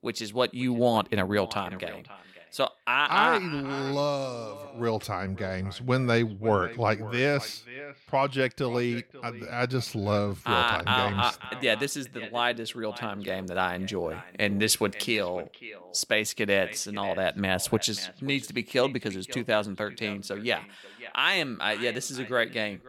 which is what you want in a real time game. So I, I, I love real time games when they work like this. Project Elite, I, I just love real time games. I, I, yeah, this is the lightest real time game that I enjoy, and this would kill Space Cadets and all that mess, which is needs to be killed because it was 2013. So yeah, I am. I, yeah, this is a great game.